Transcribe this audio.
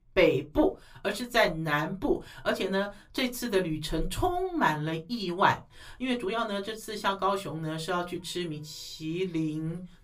北部，而是在南部。而且呢，这次的旅程充满了意外，因为主要呢，这次下高雄呢是要去吃米其林